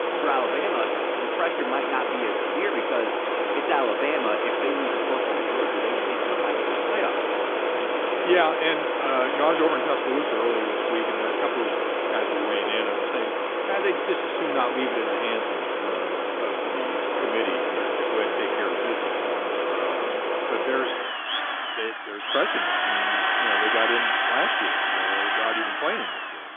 for alabama the pressure might not be as severe because it's alabama. if they lose a close one to georgia, they they still might get into the playoffs, steve. yeah, and, uh, you know, i was over in tuscaloosa earlier this week, and a couple of those guys were weighing in and saying eh, they'd just as soon not leave it in the hands of uh, of the committee and yeah. just t- go ahead and take care of business. Uh, but they're, they, there's precedent. i mean, you know, they got in last year uh, without even playing in this